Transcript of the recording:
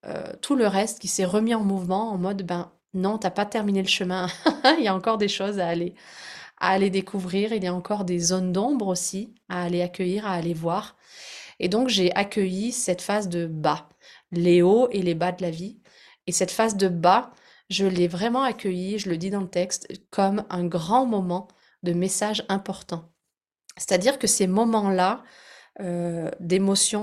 tout le reste qui s'est remis en mouvement en mode, ben non, n'as pas terminé le chemin. il y a encore des choses à aller, à aller découvrir. Il y a encore des zones d'ombre aussi à aller accueillir, à aller voir. Et donc, j'ai accueilli cette phase de bas. Les hauts et les bas de la vie, et cette phase de bas, je l'ai vraiment accueillie. Je le dis dans le texte comme un grand moment de message important. C'est-à-dire que ces moments-là euh,